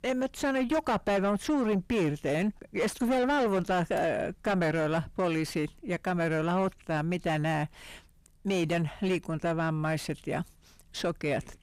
en mä sano joka päivä, mutta suurin piirtein. Ja sitten kun vielä valvontaa kameroilla poliisi ja kameroilla ottaa, mitä nämä meidän liikuntavammaiset ja Sokeat